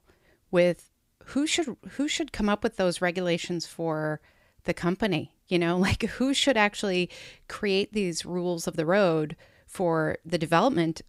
with who should who should come up with those regulations for the company you know like who should actually create these rules of the road for the development